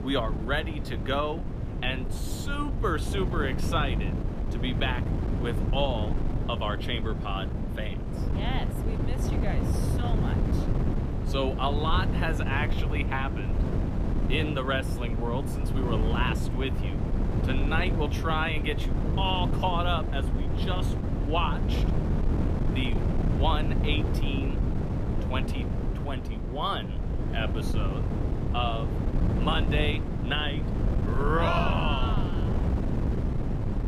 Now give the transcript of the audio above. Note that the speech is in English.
We are ready to go and super, super excited to be back with all of our Chamberpod fans. Yes, we've missed you guys so much. So, a lot has actually happened in the wrestling world since we were last with you. Tonight, we'll try and get you all caught up as we just watched the 118 2021 mm. episode of Monday Night Raw.